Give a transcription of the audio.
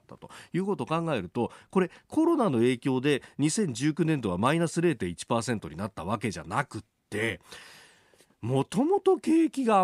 たということを考えるとこれコロナの影響で2019年度はマイナス0.1%になったわけじゃなくってもともと景気があ